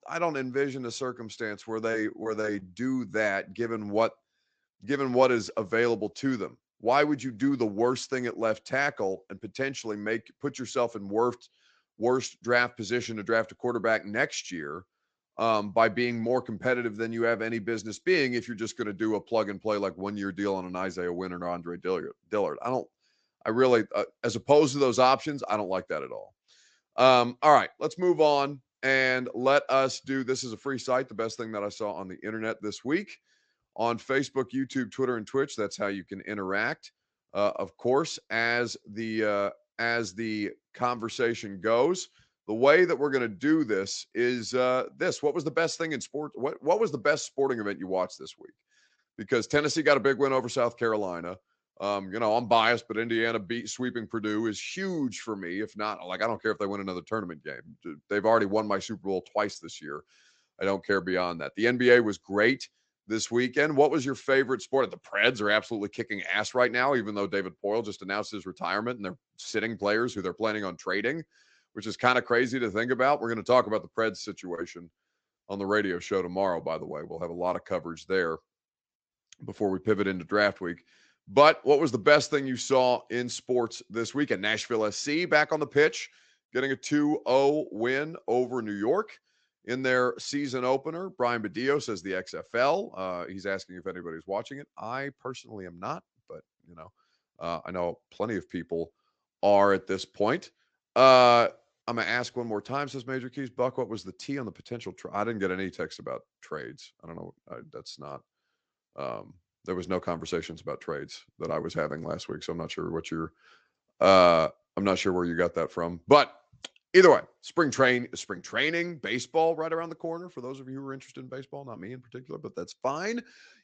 i don't envision a circumstance where they where they do that given what given what is available to them why would you do the worst thing at left tackle and potentially make put yourself in worst worst draft position to draft a quarterback next year um by being more competitive than you have any business being if you're just going to do a plug and play like one year deal on an isaiah winner or andre dillard dillard i don't i really uh, as opposed to those options i don't like that at all um all right let's move on and let us do this is a free site, the best thing that I saw on the internet this week on Facebook, YouTube, Twitter, and Twitch. That's how you can interact. Uh, of course, as the uh, as the conversation goes. The way that we're gonna do this is uh, this. what was the best thing in sport what what was the best sporting event you watched this week? Because Tennessee got a big win over South Carolina um you know i'm biased but indiana beat sweeping purdue is huge for me if not like i don't care if they win another tournament game they've already won my super bowl twice this year i don't care beyond that the nba was great this weekend what was your favorite sport the preds are absolutely kicking ass right now even though david poyle just announced his retirement and they're sitting players who they're planning on trading which is kind of crazy to think about we're going to talk about the preds situation on the radio show tomorrow by the way we'll have a lot of coverage there before we pivot into draft week but what was the best thing you saw in sports this week? At Nashville SC back on the pitch, getting a 2-0 win over New York in their season opener. Brian Badillo says the XFL. Uh, he's asking if anybody's watching it. I personally am not, but, you know, uh, I know plenty of people are at this point. Uh, I'm going to ask one more time, says Major Keys. Buck, what was the T on the potential trade? I didn't get any text about trades. I don't know. I, that's not... Um, there was no conversations about trades that I was having last week. So I'm not sure what you're, uh, I'm not sure where you got that from, but either way, spring train, spring training, baseball right around the corner. For those of you who are interested in baseball, not me in particular, but that's fine.